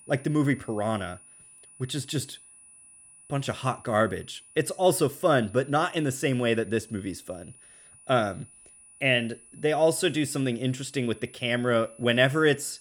like the movie Piranha which is just a bunch of hot garbage it's also fun but not in the same way that this movie's fun um mm-hmm. And they also do something interesting with the camera. Whenever it's